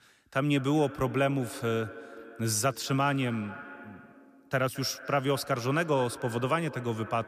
tam nie było problemów z zatrzymaniem teraz już prawie oskarżonego o spowodowanie tego